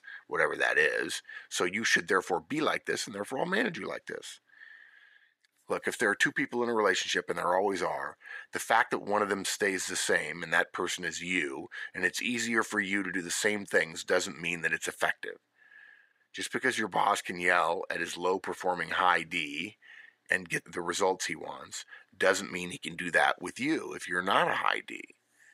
whatever that is. So you should therefore be like this, and therefore I'll manage you like this." Look, if there are two people in a relationship, and there always are, the fact that one of them stays the same and that person is you, and it's easier for you to do the same things, doesn't mean that it's effective. Just because your boss can yell at his low performing high D and get the results he wants, doesn't mean he can do that with you if you're not a high D.